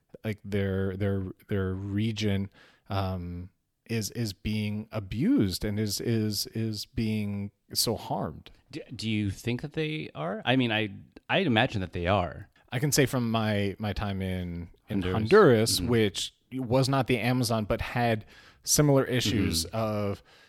like their their their region um is is being abused and is is is being so harmed. Do, do you think that they are? I mean I I imagine that they are. I can say from my my time in in Honduras, Honduras mm-hmm. which was not the Amazon but had similar issues mm-hmm. of